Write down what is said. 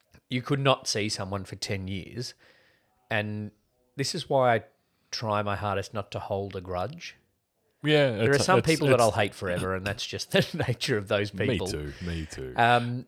you could not see someone for ten years and this is why I try my hardest not to hold a grudge. Yeah. There are some it's, people it's, that I'll hate forever and that's just the nature of those people. Me too, me too. Um